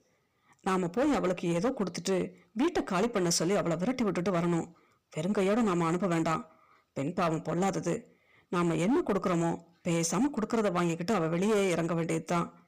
நாம் போய் அவளுக்கு ஏதோ கொடுத்துட்டு வீட்டை காலி பண்ண சொல்லி அவளை விரட்டி விட்டுட்டு வரணும் வெறுங்கையோடு நாம் அனுப்ப வேண்டாம் பெண் பாவம் பொல்லாதது நாம் என்ன கொடுக்குறோமோ பேசாமல் கொடுக்குறத வாங்கிக்கிட்டு அவள் வெளியே இறங்க